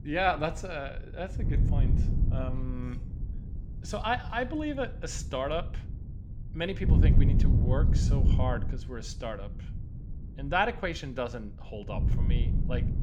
Yeah, that's a, that's a good point. Um, so I, I believe a, a startup, many people think we need to work so hard because we're a startup. And that equation doesn't hold up for me. Like,